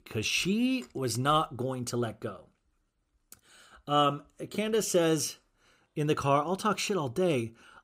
because she was not going to let go um candace says in the car i'll talk shit all day